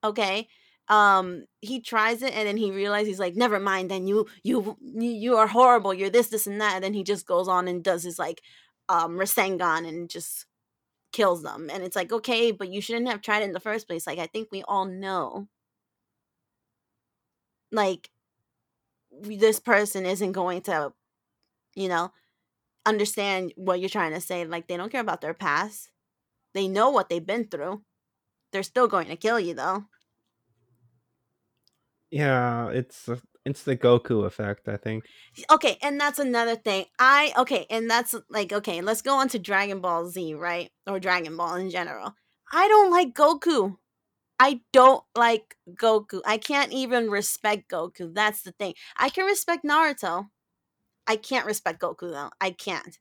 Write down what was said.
okay? Um he tries it and then he realizes he's like never mind, then you you you are horrible, you're this this and that and then he just goes on and does his like um resengon and just Kills them. And it's like, okay, but you shouldn't have tried it in the first place. Like, I think we all know. Like, this person isn't going to, you know, understand what you're trying to say. Like, they don't care about their past. They know what they've been through. They're still going to kill you, though. Yeah, it's. A- it's the Goku effect, I think. Okay, and that's another thing. I, okay, and that's like, okay, let's go on to Dragon Ball Z, right? Or Dragon Ball in general. I don't like Goku. I don't like Goku. I can't even respect Goku. That's the thing. I can respect Naruto. I can't respect Goku, though. I can't.